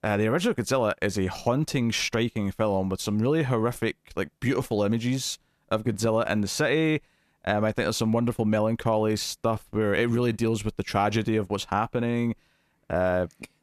the original Godzilla is a haunting, striking film with some really horrific, like beautiful images of Godzilla and the city. Um, I think there's some wonderful melancholy stuff where it really deals with the tragedy of what's happening. Uh,